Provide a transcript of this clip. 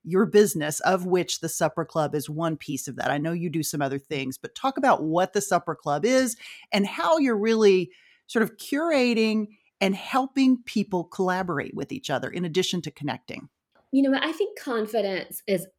your business of which the supper club is one piece of that i know you do some other things but talk about what the supper club is and how you're really sort of curating and helping people collaborate with each other in addition to connecting you know i think confidence is